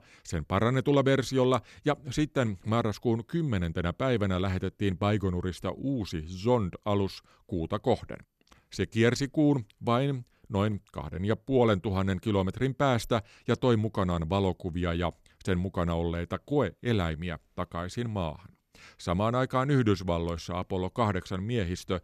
sen parannetulla versiolla ja sitten marraskuun 10. päivänä lähetettiin Baigonurista uusi Zond-alus kuuta kohden. Se kiersi kuun vain noin 2500 kilometrin päästä ja toi mukanaan valokuvia ja sen mukana olleita koeeläimiä takaisin maahan. Samaan aikaan Yhdysvalloissa Apollo 8 miehistö